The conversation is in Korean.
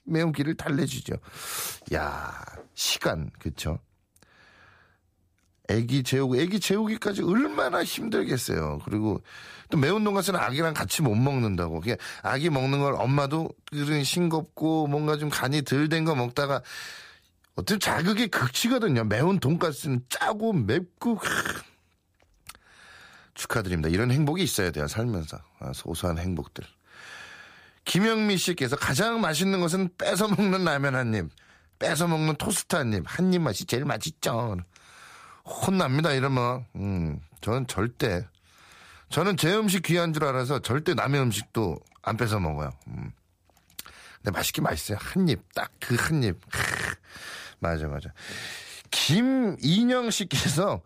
매운 기를 달래주죠. 야 시간 그쵸. 애기 재우고 애기 재우기까지 얼마나 힘들겠어요. 그리고 또 매운 돈까스는 아기랑 같이 못 먹는다고 아기 먹는 걸 엄마도 그런 싱겁고 뭔가 좀 간이 덜된거 먹다가 어떻게 자극이 극치거든요. 매운 돈까스는 짜고 맵고 크 축하드립니다. 이런 행복이 있어야 돼요, 살면서. 아, 소소한 행복들. 김영미 씨께서 가장 맛있는 것은 빼서 먹는 라면 한 입, 빼서 먹는 토스트 한 입, 한입 맛이 제일 맛있죠. 혼납니다, 이러면. 음, 저는 절대. 저는 제 음식 귀한 줄 알아서 절대 남의 음식도 안 뺏어먹어요. 음. 근데 맛있게 맛있어요. 한 입, 딱그한 입. 맞아, 맞아. 김인영 씨께서